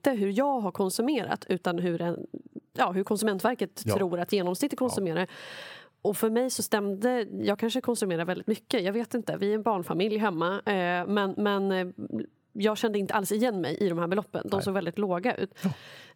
hur jag har konsumerat utan hur, den, ja, hur Konsumentverket ja. tror att genomsnittet konsumerar. Ja. Och För mig så stämde... Jag kanske konsumerar väldigt mycket. jag vet inte. Vi är en barnfamilj hemma. Men, men jag kände inte alls igen mig i de här beloppen. De såg väldigt låga ut.